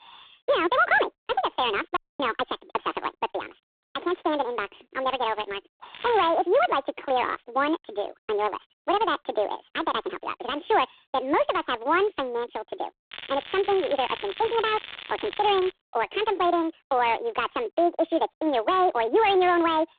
You know, they won't call me. I think that's fair enough. But you know, I check obsessively. Let's be honest. I can't stand an inbox. I'll never get over it, Mark. Anyway, if you would like to clear off one to do on your list, whatever that to do is, I bet I can help you out because I'm sure that most of us have one financial to do. And it's something you either have been thinking about or considering or contemplating, or you've got some big issue that's in your way or you are in your own way.